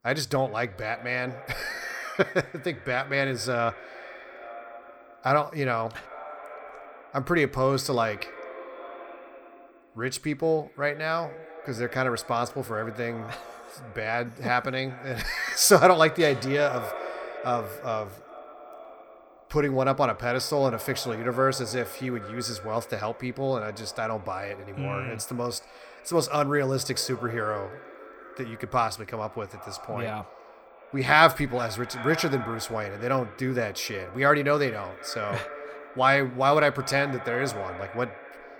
I just don't like Batman. I think Batman is uh I don't, you know, I'm pretty opposed to like rich people right now because they're kind of responsible for everything bad happening. so I don't like the idea of of of putting one up on a pedestal in a fictional universe as if he would use his wealth to help people and I just I don't buy it anymore. Mm. It's the most it's the most unrealistic superhero that you could possibly come up with at this point. Yeah. We have people as rich, richer than Bruce Wayne and they don't do that shit. We already know they don't. So why, why would I pretend that there is one? Like what